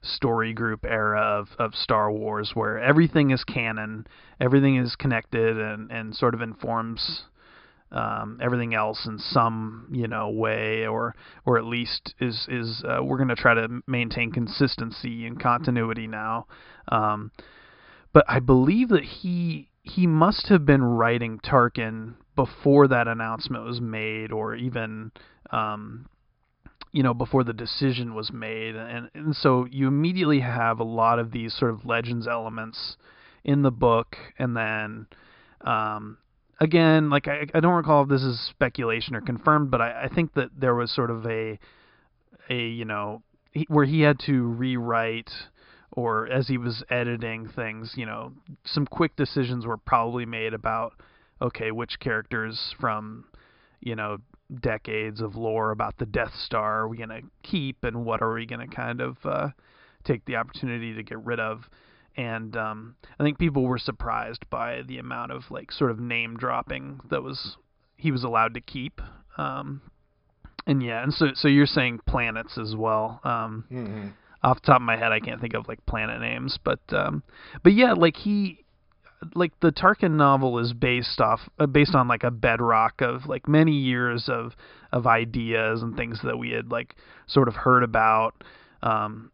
story group era of, of Star Wars, where everything is canon, everything is connected, and, and sort of informs um, everything else in some you know way, or or at least is is uh, we're gonna try to maintain consistency and continuity now. Um, but I believe that he he must have been writing Tarkin before that announcement was made or even, um, you know, before the decision was made. And, and so you immediately have a lot of these sort of legends elements in the book. And then um, again, like I, I don't recall if this is speculation or confirmed, but I, I think that there was sort of a, a you know, where he had to rewrite, or as he was editing things, you know, some quick decisions were probably made about okay, which characters from, you know, decades of lore about the Death Star are we gonna keep, and what are we gonna kind of uh, take the opportunity to get rid of? And um, I think people were surprised by the amount of like sort of name dropping that was he was allowed to keep, um, and yeah, and so so you're saying planets as well. Um, mm-hmm. Off the top of my head, I can't think of like planet names, but um, but yeah, like he, like the Tarkin novel is based off based on like a bedrock of like many years of of ideas and things that we had like sort of heard about um,